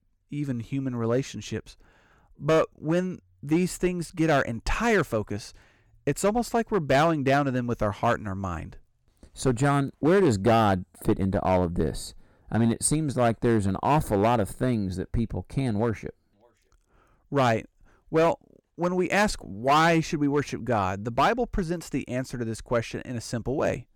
even human relationships but when these things get our entire focus it's almost like we're bowing down to them with our heart and our mind. so john where does god fit into all of this i mean it seems like there's an awful lot of things that people can worship. right well when we ask why should we worship god the bible presents the answer to this question in a simple way